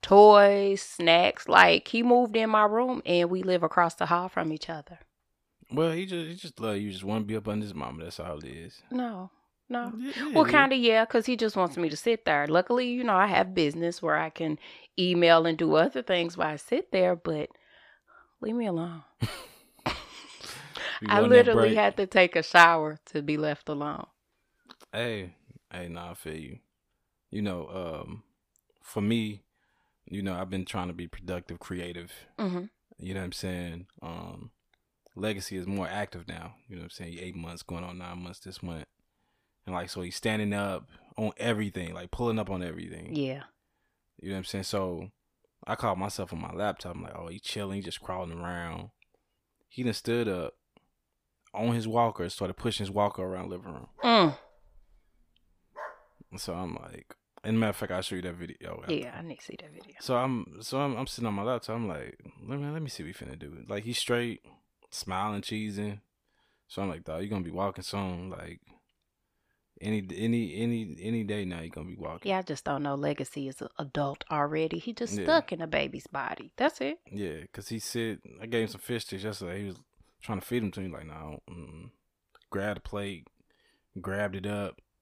toys, snacks. Like he moved in my room, and we live across the hall from each other. Well, he just he just like uh, you. Just want to be up on his mama. That's all it is. No. No. Yeah, yeah, well, kind of, yeah, because he just wants me to sit there. Luckily, you know, I have business where I can email and do other things while I sit there, but leave me alone. I literally break. had to take a shower to be left alone. Hey, hey, nah, I feel you. You know, um for me, you know, I've been trying to be productive, creative. Mm-hmm. You know what I'm saying? um Legacy is more active now. You know what I'm saying? Eight months going on, nine months this month. And like so he's standing up on everything, like pulling up on everything. Yeah. You know what I'm saying? So I caught myself on my laptop. I'm like, oh, he's chilling, he just crawling around. He just stood up on his walker, started pushing his walker around the living room. Mm. And so I'm like, a matter of fact, I'll show you that video. After. Yeah, I need to see that video. So I'm so I'm I'm sitting on my laptop, I'm like, let me let me see what he finna do it. Like he's straight, smiling, cheesing. So I'm like, dog, you're gonna be walking soon, like any any any any day now you're gonna be walking. Yeah, I just don't know. Legacy is an adult already. He just yeah. stuck in a baby's body. That's it. Yeah, cause he said I gave him some fish just yesterday. He was trying to feed him to me. Like, no, mm. grab the plate, grabbed it up.